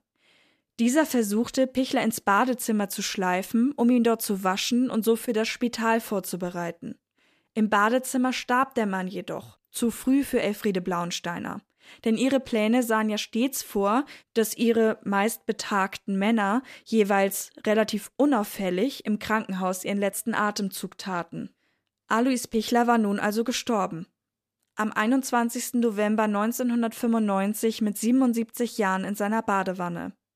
Dieser versuchte, Pichler ins Badezimmer zu schleifen, um ihn dort zu waschen und so für das Spital vorzubereiten. Im Badezimmer starb der Mann jedoch, zu früh für Elfriede Blaunsteiner, denn ihre Pläne sahen ja stets vor, dass ihre meist betagten Männer jeweils relativ unauffällig im Krankenhaus ihren letzten Atemzug taten. Alois Pichler war nun also gestorben, am 21. November 1995 mit siebenundsiebzig Jahren in seiner Badewanne.